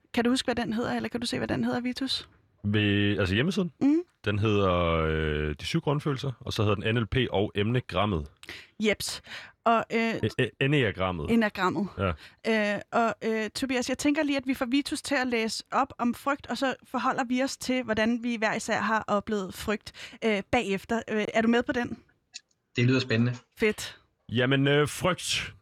kan du huske, hvad den hedder, eller kan du se, hvad den hedder, Vitus? Med, altså hjemmesiden, mm. den hedder øh, de syv grundfølelser, og så hedder den NLP og emnegrammet. Jeps. Energrammet. Og, øh, æ, æ, enagrammet. Enagrammet. Ja. Æ, og øh, Tobias, jeg tænker lige, at vi får Vitus til at læse op om frygt, og så forholder vi os til, hvordan vi i hver især har oplevet frygt øh, bagefter. Æ, er du med på den? Det lyder spændende. Fedt. Jamen øh, frygt.